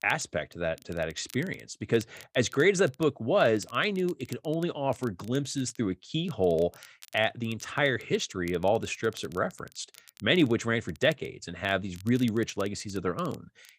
Aspect to that to that experience because as great as that book was, I knew it could only offer glimpses through a keyhole at the entire history of all the strips it referenced, many of which ran for decades and have these really rich legacies of their own.